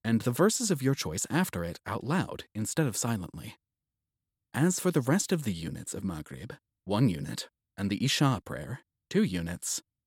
and the verses of your choice after it out loud instead of silently. As for the rest of the units of Maghrib, one unit, and the Isha prayer, two units,